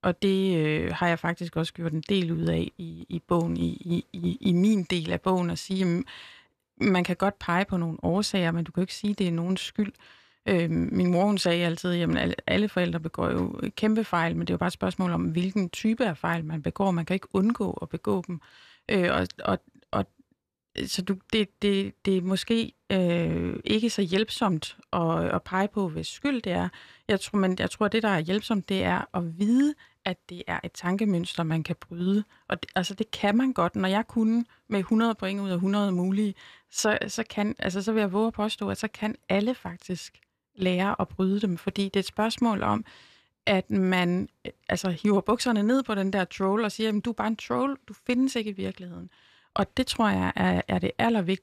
Og det øh, har jeg faktisk også gjort en del ud af i, i bogen i, i, i min del af bogen at sige, at man kan godt pege på nogle årsager, men du kan ikke sige, at det er nogen skyld. Øh, min mor, hun sagde altid, at alle forældre begår jo kæmpe fejl, men det er jo bare et spørgsmål om, hvilken type af fejl man begår. Man kan ikke undgå at begå dem. Øh, og, og, og, så du, det, det, det er måske øh, ikke så hjælpsomt at, at pege på, hvis skyld det er. Men jeg tror, at det der er hjælpsomt, det er at vide, at det er et tankemønster, man kan bryde. Og det, altså det kan man godt. Når jeg kunne med 100 point ud af 100 mulige, så, så, kan, altså, så vil jeg våge at påstå, at så kan alle faktisk lære at bryde dem. Fordi det er et spørgsmål om, at man altså, hiver bukserne ned på den der troll, og siger, at du er bare en troll. Du findes ikke i virkeligheden. Og det tror jeg er, er det